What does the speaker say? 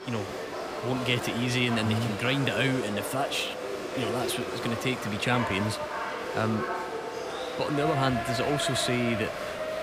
you know, won't get it easy and then they mm-hmm. can grind it out and if that's you know that's what it's going to take to be champions, um, but on the other hand, does it also say that